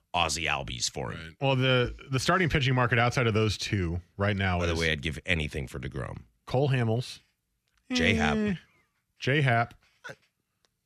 Aussie Albies for right. it well the the starting pitching market outside of those two right now by is the way I'd give anything for DeGrom Cole Hamels J-Hap J-Hap, J-Hap.